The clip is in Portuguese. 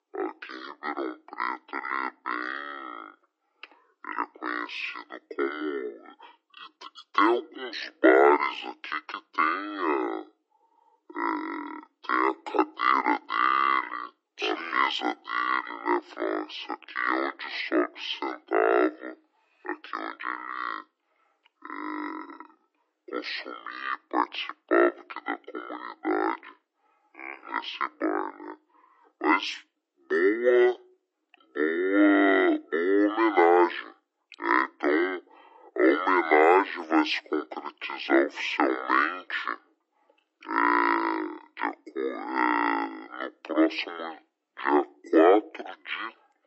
aqui em Ribeirão Preto, ele é bem. Ele é conhecido como... E tem alguns bares aqui que tem a, é, tem a cadeira dele, Sim. a mesa dele, né? Falando, Isso aqui é onde o Sogues sentava, aqui é onde ele é, consumia e participava aqui da comunidade, uhum. nesse bar, né? Mas boa boa, boa homenagem. Né? Então, a homenagem vai se concretizar oficialmente é, de aco- é, no próximo dia 4 de...